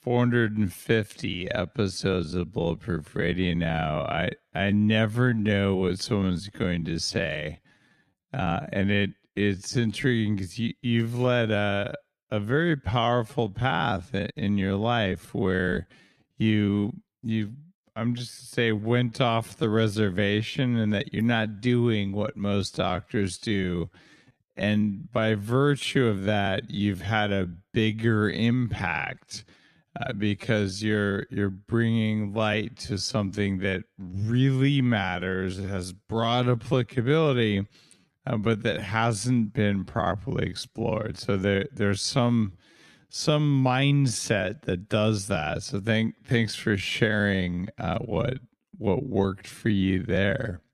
hundred and fifty episodes of Bulletproof Radio now, I I never know what someone's going to say. Uh, and it, it's intriguing because you, you've led a, a very powerful path in, in your life where you, I'm just to say, went off the reservation and that you're not doing what most doctors do. And by virtue of that, you've had a bigger impact uh, because you're, you're bringing light to something that really matters, has broad applicability, uh, but that hasn't been properly explored. So there, there's some, some mindset that does that. So thank, thanks for sharing uh, what, what worked for you there.